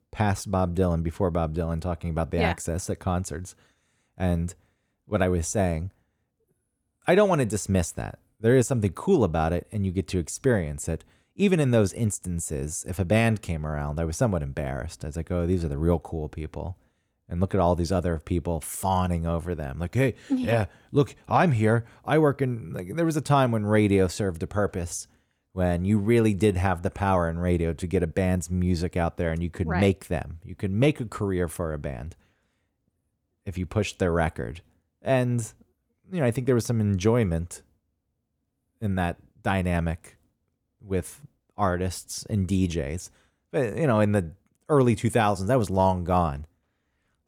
past Bob Dylan before Bob Dylan talking about the yeah. access at concerts and what I was saying, i don't want to dismiss that there is something cool about it and you get to experience it even in those instances if a band came around i was somewhat embarrassed i was like oh these are the real cool people and look at all these other people fawning over them like hey mm-hmm. yeah look i'm here i work in like there was a time when radio served a purpose when you really did have the power in radio to get a band's music out there and you could right. make them you could make a career for a band if you pushed their record and you know, I think there was some enjoyment in that dynamic with artists and DJs. But, you know, in the early 2000s, that was long gone,